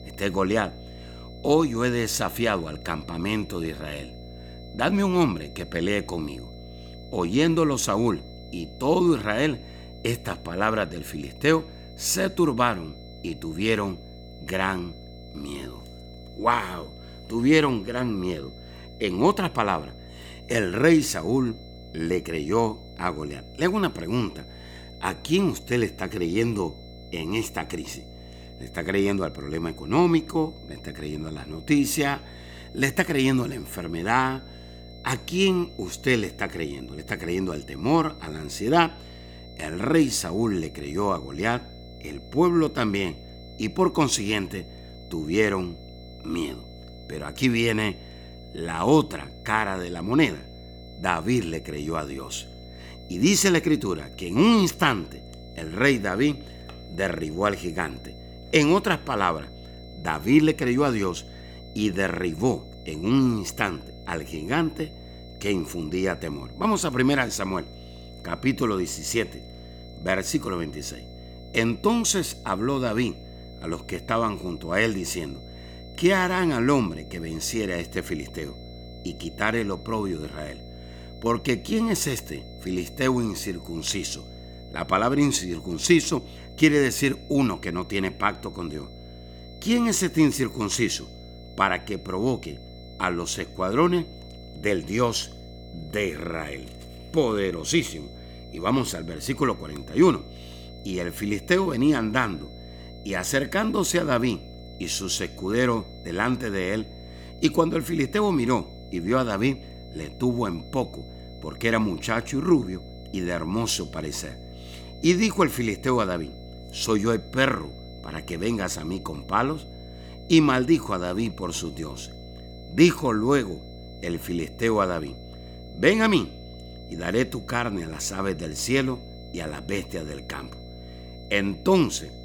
este Golead, hoy oh, yo he desafiado al campamento de Israel. Dadme un hombre que pelee conmigo. Oyéndolo Saúl y todo Israel estas palabras del filisteo, se turbaron y tuvieron gran miedo. Wow. Tuvieron gran miedo. En otras palabras, el rey Saúl le creyó a Goliath. Le hago una pregunta. ¿A quién usted le está creyendo en esta crisis? ¿Le está creyendo al problema económico? ¿Le está creyendo a las noticias? ¿Le está creyendo a la enfermedad? ¿A quién usted le está creyendo? ¿Le está creyendo al temor, a la ansiedad? El rey Saúl le creyó a Goliath, el pueblo también, y por consiguiente tuvieron miedo pero aquí viene la otra cara de la moneda David le creyó a Dios y dice la escritura que en un instante el rey David derribó al gigante en otras palabras David le creyó a Dios y derribó en un instante al gigante que infundía temor vamos a primera de Samuel capítulo 17 versículo 26 entonces habló David a los que estaban junto a él diciendo ¿Qué harán al hombre que venciera a este Filisteo y quitare el oprobio de Israel? Porque ¿quién es este Filisteo incircunciso? La palabra incircunciso quiere decir uno que no tiene pacto con Dios. ¿Quién es este incircunciso para que provoque a los escuadrones del Dios de Israel? Poderosísimo. Y vamos al versículo 41. Y el Filisteo venía andando y acercándose a David y sus escuderos delante de él. Y cuando el Filisteo miró y vio a David, le tuvo en poco, porque era muchacho y rubio y de hermoso parecer. Y dijo el Filisteo a David, ¿soy yo el perro para que vengas a mí con palos? Y maldijo a David por sus dioses. Dijo luego el Filisteo a David, ven a mí y daré tu carne a las aves del cielo y a las bestias del campo. Entonces